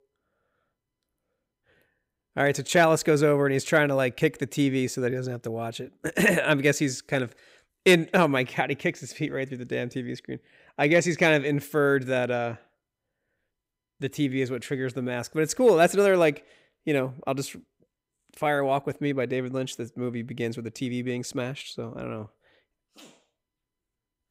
All right. So Chalice goes over and he's trying to like kick the TV so that he doesn't have to watch it. I guess he's kind of in, oh my God, he kicks his feet right through the damn TV screen. I guess he's kind of inferred that uh, the TV is what triggers the mask, but it's cool. That's another like, you know, I'll just fire walk with me by David Lynch. This movie begins with the TV being smashed. So I don't know.